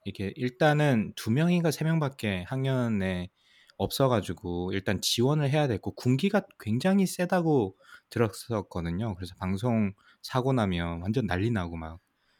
일단은 두 명인가 세 명밖에 학년에 없어가지고 일단 지원을 해야 됐고 군기가 굉장히 세다고 들었었거든요. 그래서 방송 사고나면 완전 난리나고 막.